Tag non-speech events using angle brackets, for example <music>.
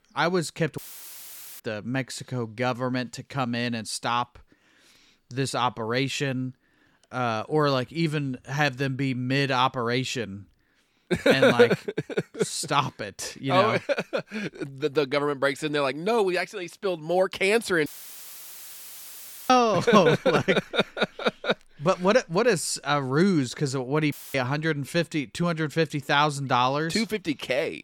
I was kept the Mexico government to come in and stop this operation, uh, or like even have them be mid operation and like <laughs> stop it. You know, oh, the, the government breaks in. They're like, no, we actually spilled more cancer into <laughs> like, <laughs> But what what is a ruse? Because what he one hundred and fifty, two hundred fifty thousand dollars? Two fifty k.